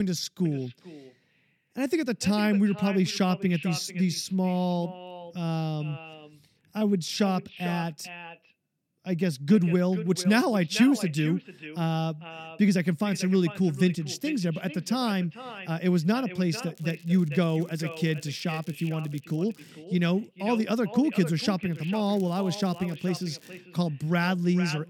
to school and i think at the time we were probably shopping at these these small um i would shop at i guess goodwill which now i choose to do uh, because i can find some really cool vintage things there but at the time uh, it was not a place that, that you would go as a kid to shop if you wanted to be cool you know all the other cool kids were shopping at the mall while i was shopping at places called bradley's or